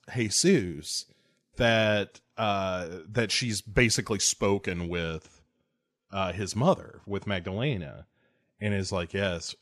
Jesus that, uh, that she's basically spoken with, uh, his mother, with Magdalena, and is like, yes.